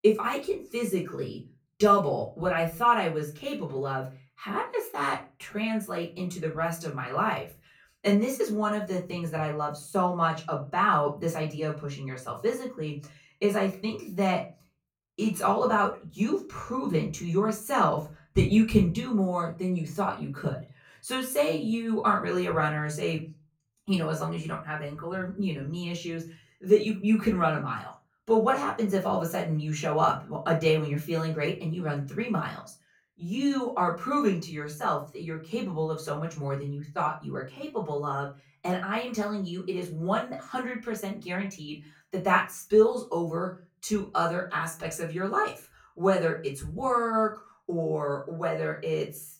If I can physically double what i thought i was capable of how does that translate into the rest of my life and this is one of the things that i love so much about this idea of pushing yourself physically is i think that it's all about you've proven to yourself that you can do more than you thought you could so say you aren't really a runner say you know as long as you don't have ankle or you know knee issues that you you can run a mile but what happens if all of a sudden you show up a day when you're feeling great and you run 3 miles? You are proving to yourself that you're capable of so much more than you thought you were capable of, and I am telling you it is 100% guaranteed that that spills over to other aspects of your life, whether it's work or whether it's